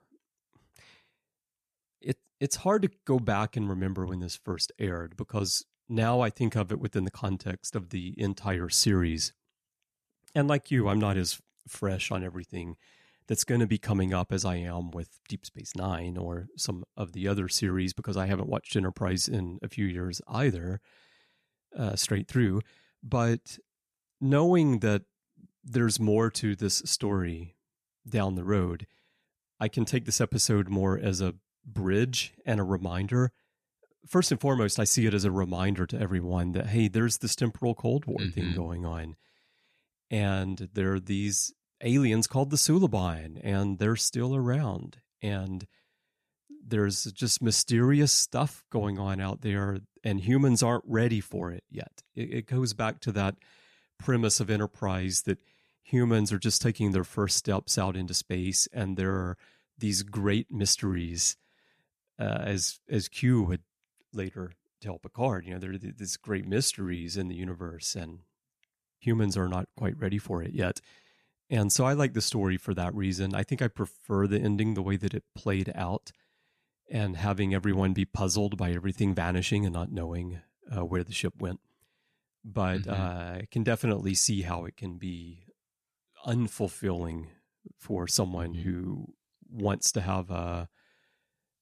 it, it's hard to go back and remember when this first aired because now I think of it within the context of the entire series. And like you, I'm not as fresh on everything that's going to be coming up as I am with Deep Space Nine or some of the other series because I haven't watched Enterprise in a few years either, uh, straight through but knowing that there's more to this story down the road i can take this episode more as a bridge and a reminder first and foremost i see it as a reminder to everyone that hey there's this temporal cold war mm-hmm. thing going on and there are these aliens called the sulabine and they're still around and there's just mysterious stuff going on out there, and humans aren't ready for it yet. It goes back to that premise of Enterprise that humans are just taking their first steps out into space, and there are these great mysteries, uh, as, as Q would later tell Picard, you know, there are these great mysteries in the universe, and humans are not quite ready for it yet. And so I like the story for that reason. I think I prefer the ending, the way that it played out. And having everyone be puzzled by everything vanishing and not knowing uh, where the ship went. But Mm -hmm. uh, I can definitely see how it can be unfulfilling for someone Mm -hmm. who wants to have uh,